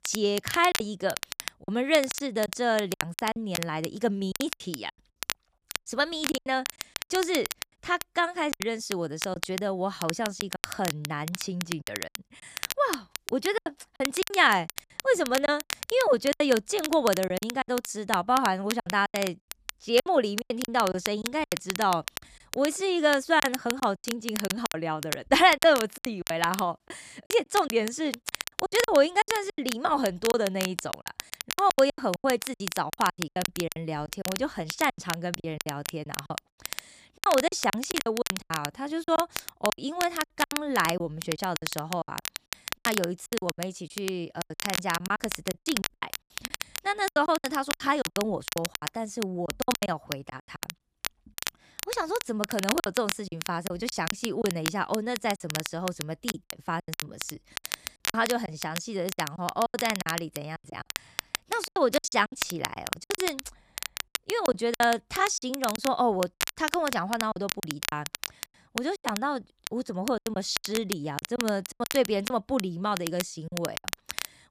解开了一个我们认识的这两三年来的一个谜题呀、啊。什么谜题呢？就是他刚开始认识我的时候，觉得我好像是一个很难亲近的人。哇，我觉得很惊讶哎，为什么呢？因为我觉得有见过我的人应该都知道，包含我想大家在节目里面听到我的声音，应该也知道。我是一个算很好亲近、很好聊的人，当然这我自以为啦哈。而且重点是，我觉得我应该算是礼貌很多的那一种了。然后我也很会自己找话题跟别人聊天，我就很擅长跟别人聊天。然后，那我在详细的问他、啊，他就说：“哦，因为他刚来我们学校的时候啊，那有一次我们一起去呃参加马克思的敬拜，那那时候呢，他说他有跟我说话，但是我都没有回答他。”我想说，怎么可能会有这种事情发生？我就详细问了一下，哦，那在什么时候、什么地点发生什么事？然后他就很详细的讲，哦，哦，在哪里，怎样怎样。那所以我就想起来，哦，就是因为我觉得他形容说，哦，我他跟我讲话，然后我都不理他。我就想到，我怎么会有这么失礼啊，这么这么对别人这么不礼貌的一个行为啊